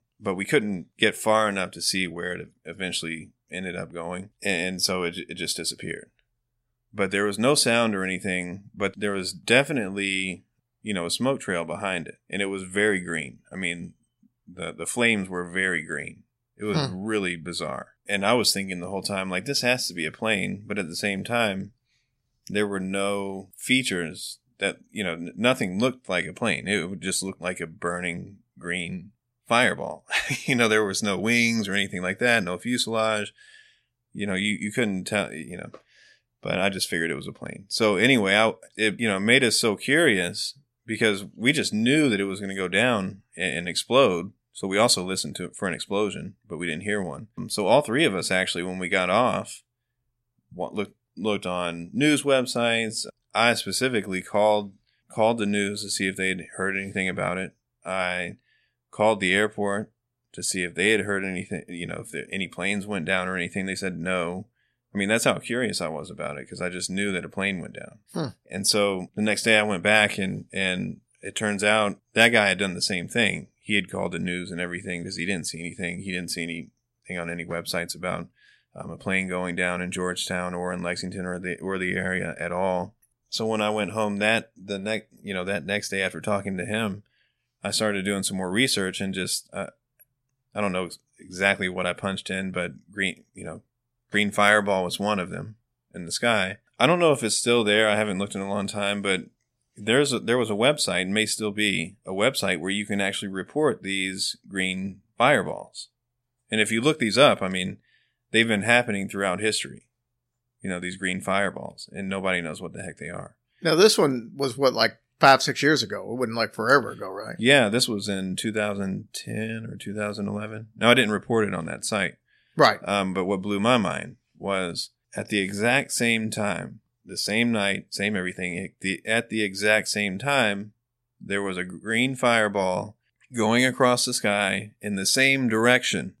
but we couldn't get far enough to see where it eventually, ended up going and so it, it just disappeared but there was no sound or anything but there was definitely you know a smoke trail behind it and it was very green i mean the the flames were very green it was hmm. really bizarre and i was thinking the whole time like this has to be a plane but at the same time there were no features that you know n- nothing looked like a plane it would just look like a burning green fireball. you know there was no wings or anything like that, no fuselage. You know, you, you couldn't tell, you know. But I just figured it was a plane. So anyway, I, it you know made us so curious because we just knew that it was going to go down and, and explode. So we also listened to it for an explosion, but we didn't hear one. So all three of us actually when we got off, looked looked on news websites, I specifically called called the news to see if they'd heard anything about it. I Called the airport to see if they had heard anything. You know, if the, any planes went down or anything. They said no. I mean, that's how curious I was about it because I just knew that a plane went down. Huh. And so the next day, I went back and and it turns out that guy had done the same thing. He had called the news and everything because he didn't see anything. He didn't see anything on any websites about um, a plane going down in Georgetown or in Lexington or the or the area at all. So when I went home that the next you know that next day after talking to him. I started doing some more research and just uh, I don't know exactly what I punched in but green, you know, green fireball was one of them in the sky. I don't know if it's still there. I haven't looked in a long time but there's a there was a website may still be a website where you can actually report these green fireballs. And if you look these up, I mean, they've been happening throughout history. You know, these green fireballs and nobody knows what the heck they are. Now this one was what like Five six years ago, it wouldn't like forever ago, right? Yeah, this was in 2010 or 2011. No, I didn't report it on that site, right? Um, but what blew my mind was at the exact same time, the same night, same everything. At the at the exact same time, there was a green fireball going across the sky in the same direction.